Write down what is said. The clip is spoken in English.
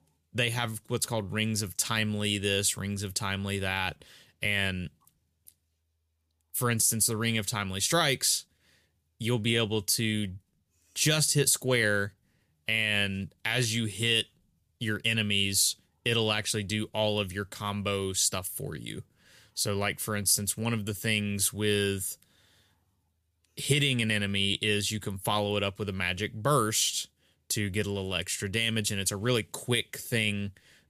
They have what's called Rings of Timely, this, Rings of Timely, that. And for instance, the Ring of Timely Strikes, you'll be able to just hit square. And as you hit your enemies, it'll actually do all of your combo stuff for you. So, like for instance, one of the things with hitting an enemy is you can follow it up with a magic burst to get a little extra damage. And it's a really quick thing